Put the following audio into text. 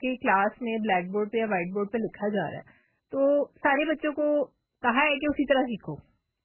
کی کلاس میں بلیک بورڈ پہ یا وائٹ بورڈ پہ لکھا جا رہا ہے تو سارے بچوں کو کہا ہے کہ اسی طرح سیکھو